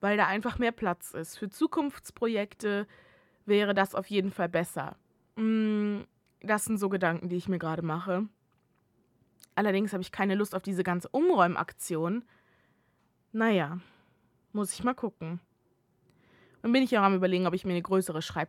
weil da einfach mehr Platz ist. Für Zukunftsprojekte wäre das auf jeden Fall besser. Mm, das sind so Gedanken, die ich mir gerade mache. Allerdings habe ich keine Lust auf diese ganze Umräumaktion. Naja, muss ich mal gucken. Dann bin ich auch am Überlegen, ob ich mir eine größere